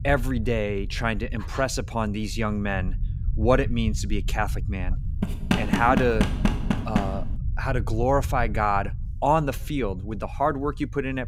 every day trying to impress upon these young men what it means to be a Catholic man and mm-hmm. how to uh how to glorify God on the field with the hard work you put in